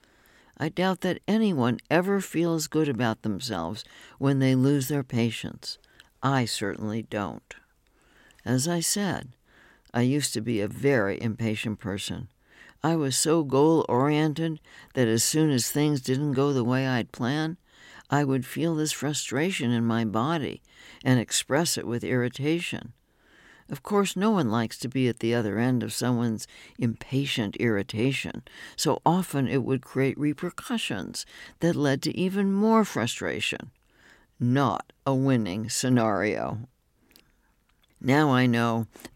I doubt that anyone ever feels good about themselves when they lose their patience. I certainly don't. As I said, I used to be a very impatient person. I was so goal-oriented that as soon as things didn't go the way I'd planned, I would feel this frustration in my body and express it with irritation. Of course, no one likes to be at the other end of someone's impatient irritation, so often it would create repercussions that led to even more frustration. Not a winning scenario. Now I know